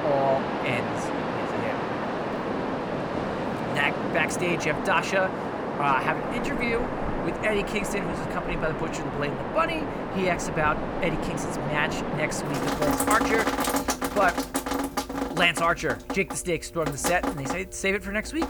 all ends with him." Back backstage, Jeff Dasha uh, have an interview. With Eddie Kingston, who's accompanied by The Butcher, The Blade, and The Bunny. He asks about Eddie Kingston's match next week with Lance Archer. But Lance Archer, Jake the Snake, stormed the set, and they say, save it for next week.